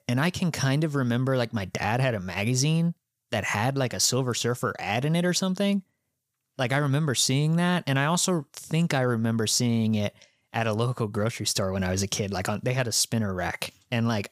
and I can kind of remember like my dad had a magazine that had like a Silver Surfer ad in it or something like i remember seeing that and i also think i remember seeing it at a local grocery store when i was a kid like on, they had a spinner rack and like